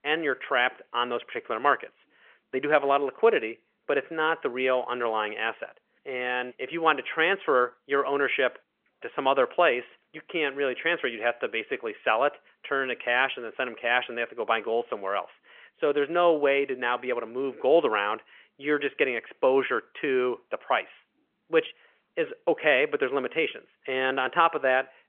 and you're trapped on those particular markets. They do have a lot of liquidity, but it's not the real underlying asset. And if you want to transfer your ownership to some other place, you can't really transfer. You'd have to basically sell it, turn it into cash and then send them cash and they have to go buy gold somewhere else. So there's no way to now be able to move gold around. You're just getting exposure to the price, which is okay, but there's limitations. And on top of that,